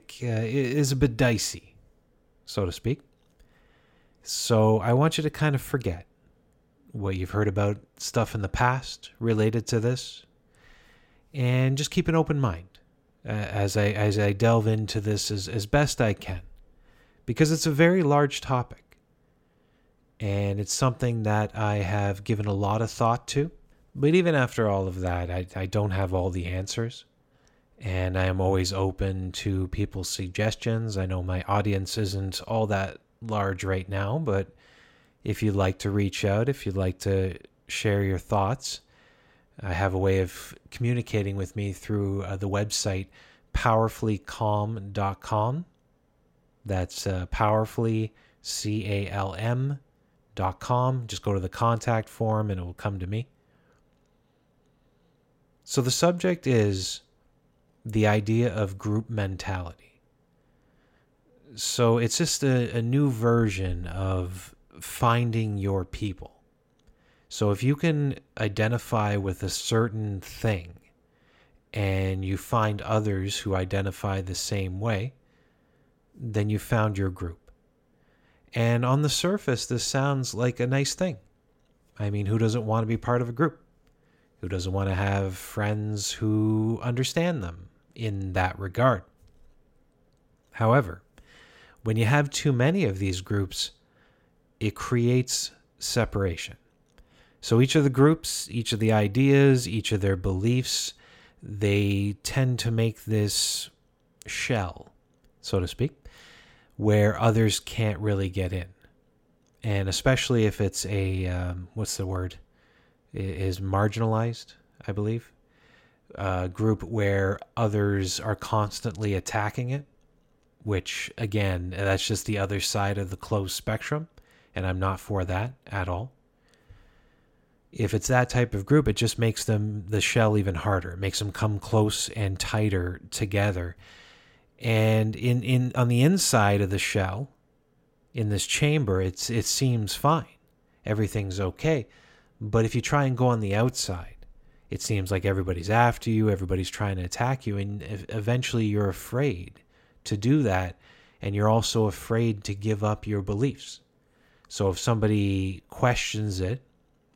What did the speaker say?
uh, is a bit dicey so to speak so i want you to kind of forget what you've heard about stuff in the past related to this and just keep an open mind uh, as i as i delve into this as, as best i can because it's a very large topic and it's something that i have given a lot of thought to but even after all of that i i don't have all the answers and I am always open to people's suggestions. I know my audience isn't all that large right now, but if you'd like to reach out, if you'd like to share your thoughts, I have a way of communicating with me through uh, the website powerfullycalm.com. That's uh, powerfullycalm.com. Just go to the contact form and it will come to me. So the subject is. The idea of group mentality. So it's just a, a new version of finding your people. So if you can identify with a certain thing and you find others who identify the same way, then you found your group. And on the surface, this sounds like a nice thing. I mean, who doesn't want to be part of a group? Who doesn't want to have friends who understand them? In that regard. However, when you have too many of these groups, it creates separation. So each of the groups, each of the ideas, each of their beliefs, they tend to make this shell, so to speak, where others can't really get in. And especially if it's a, um, what's the word, it is marginalized, I believe a uh, group where others are constantly attacking it which again that's just the other side of the closed spectrum and i'm not for that at all if it's that type of group it just makes them the shell even harder it makes them come close and tighter together and in in on the inside of the shell in this chamber it's it seems fine everything's okay but if you try and go on the outside it seems like everybody's after you. Everybody's trying to attack you, and eventually you're afraid to do that, and you're also afraid to give up your beliefs. So if somebody questions it,